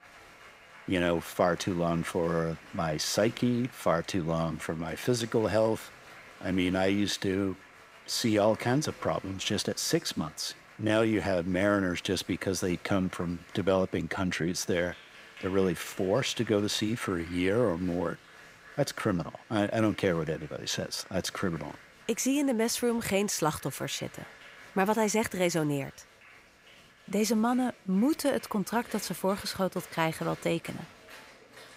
You know, far too long for my psyche, far too long for my physical health. I mean, I used to see all kinds of problems just at six months mariners Ik zie in de messroom geen slachtoffers zitten. Maar wat hij zegt resoneert. Deze mannen moeten het contract dat ze voorgeschoteld krijgen wel tekenen.